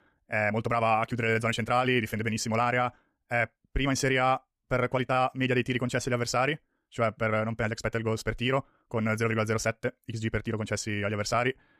è molto brava a chiudere le zone centrali, difende benissimo l'area. È Prima in serie A per qualità media dei tiri concessi agli avversari, cioè per non expected goals per tiro con 0,07 XG per tiro concessi agli avversari.